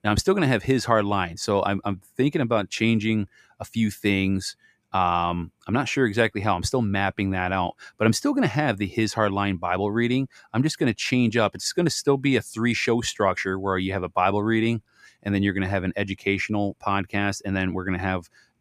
Now I'm still going to have his hard line. So I'm, I'm thinking about changing a few things um i'm not sure exactly how i'm still mapping that out but i'm still going to have the his hard line bible reading i'm just going to change up it's going to still be a three show structure where you have a bible reading and then you're going to have an educational podcast and then we're going to have